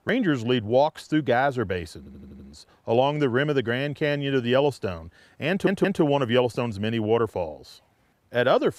Rangers lead walks through geyser basins, along the rim of the Grand Canyon to the Yellowstone, and to one of Yellowstone's many waterfalls. At other